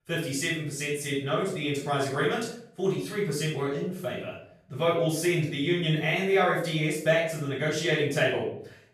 57% said no to the enterprise agreement. 43% were in favour. The vote will send the union and the RFDS back to the negotiating table.